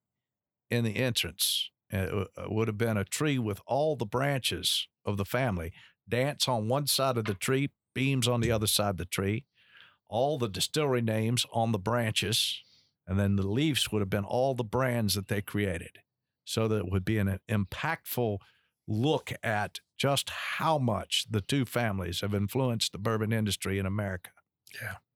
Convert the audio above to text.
in the entrance it would have been a tree with all the branches of the family. Dance on one side of the tree, beams on the other side of the tree, all the distillery names on the branches, and then the leaves would have been all the brands that they created. So that it would be an impactful look at just how much the two families have influenced the bourbon industry in America. Yeah.